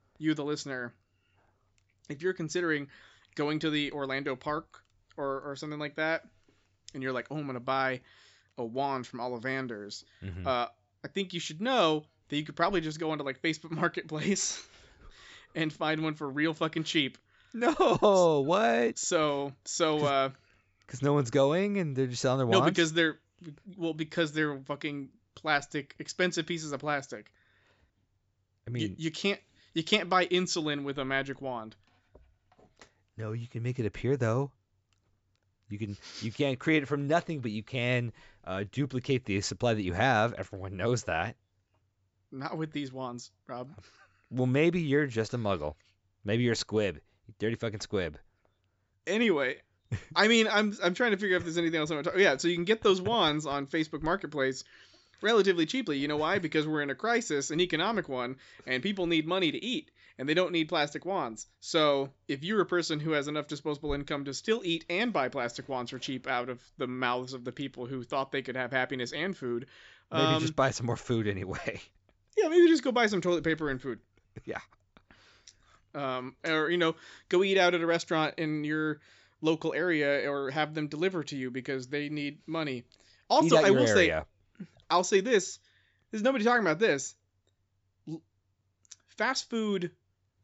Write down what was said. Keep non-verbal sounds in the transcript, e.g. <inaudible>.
you the listener if you're considering going to the orlando park or, or something like that and you're like oh i'm going to buy a wand from olivanders mm-hmm. uh, i think you should know that you could probably just go onto like facebook marketplace <laughs> and find one for real fucking cheap no so, what so so uh <laughs> because no one's going and they're just selling their no, well because they're well because they're fucking plastic expensive pieces of plastic i mean you, you can't you can't buy insulin with a magic wand no you can make it appear though you can you can't create it from nothing but you can uh, duplicate the supply that you have everyone knows that not with these wands rob <laughs> well maybe you're just a muggle maybe you're a squib you're a dirty fucking squib anyway I mean, I'm I'm trying to figure out if there's anything else I want to talk. Yeah, so you can get those wands on Facebook Marketplace relatively cheaply. You know why? Because we're in a crisis, an economic one, and people need money to eat, and they don't need plastic wands. So if you're a person who has enough disposable income to still eat and buy plastic wands for cheap out of the mouths of the people who thought they could have happiness and food, maybe um, just buy some more food anyway. Yeah, maybe just go buy some toilet paper and food. Yeah. Um, or you know, go eat out at a restaurant and your... Local area, or have them deliver to you because they need money. Also, I will area. say, I'll say this: there's nobody talking about this. Fast food,